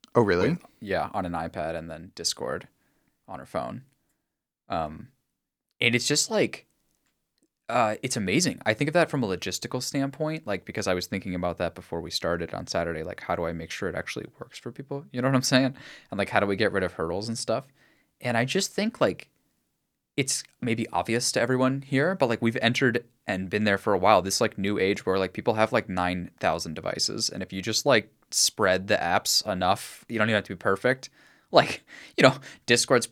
Oh really? With, yeah, on an iPad and then Discord, on her phone, um, and it's just like, uh, it's amazing. I think of that from a logistical standpoint, like because I was thinking about that before we started on Saturday, like how do I make sure it actually works for people? You know what I'm saying? And like, how do we get rid of hurdles and stuff? And I just think like, it's maybe obvious to everyone here, but like we've entered and been there for a while, this like new age where like people have like nine thousand devices, and if you just like spread the apps enough you don't even have to be perfect like you know discord's